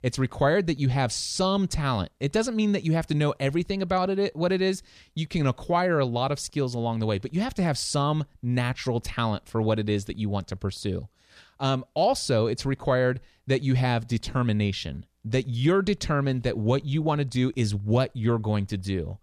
it's required that you have some talent it doesn't mean that you have to know everything about it what it is you can acquire a lot of skills along the way but you have to have some natural talent for what it is that you want to pursue um, also it's required that you have determination that you're determined that what you want to do is what you're going to do